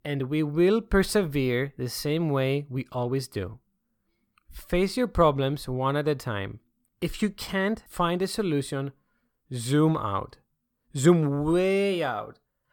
and we will persevere the same way we always do face your problems one at a time if you can't find a solution Zoom out. Zoom way out